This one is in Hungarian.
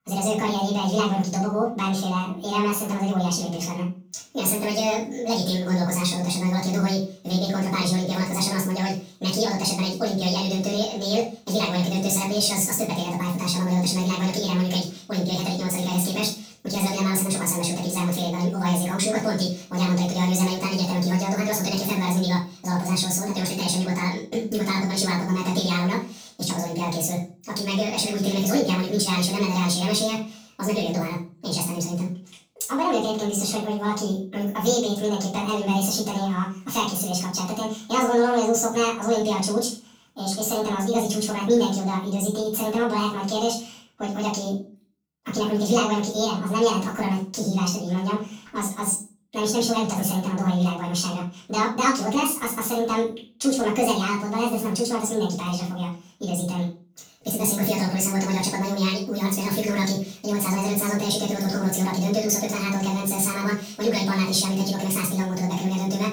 azért az ő karrierjébe egy világbajnoki dobogó bármiféle éremmel szerintem az egy óriási lépés lenne. Igen, ez szerintem egy legitim gondolkozás adott esetben, hogy valaki a Dohai VB kontra Párizsi olimpia vonatkozásában azt mondja, hogy neki adott esetben egy olimpiai elődöntőnél egy világbajnoki döntő szereplés az, az többet érhet a pályafutásában, vagy adott esetben egy világbajnoki érem mondjuk egy olimpiai 7.-8. helyhez képest. Úgyhogy ezzel a dilemmával szerintem sokan szembesültek így az elmúlt fél évben, hogy hova helyezzék a hangsúlyokat. Ponti, ahogy elmondta itt, ugye a győzelme után egyértelműen kihagyja a dohát. Ő azt mondta, hogy neki a február az mindig a, az alapozásról szól. Tehát ő most egy teljesen nyugodt, ála, nyugodt állapotban és jó állapotban mehet el téli állomra, és csak az olimpiára készül. Aki meg esetleg úgy ítéli meg, hogy az olimpiá mondjuk nincs reális, vagy nem lenne reális éremeséje, az meg lőjön dohára. Én is ezt tenném szerintem. Abban nem vagyok egyébként biztos, hogy, hogy valaki mondjuk a VB-t mindenképpen előnyben részesíteni a, a felkészülés kapcsán. Tehát én, én, azt gondolom, hogy az úszóknál az olimpia a csúcs, és, és szerintem az igazi csúcsformát mindenki oda időzíti. Itt szerintem abba lehet majd kérdés, hogy, hogy aki, akinek mondjuk egy világbajnoki érem, az nem jelent akkora nagy kihívást, hogy így mondjam, az, az, nem is, nem is fog elutazni szerintem a Dohai világbajnokságra. De, a, de aki ott lesz, az, az szerintem csúcsforma közeli állapotban lesz, de ez nem a csúcsforma, azt mindenki Párizsra fogja időzíteni. Picit beszéljünk a fiatalokról, hiszen volt a magyar csapatban jó néhány új arc, például a Flüknóra, aki 800-1500-on teljesített, jól ott volt Komorocilóra, aki döntőt úszott 50 háton kedvenc számában, vagy Ugrai Pannát is említhetjük, aki meg 100 pillangon tudott bekerülni a döntőbe.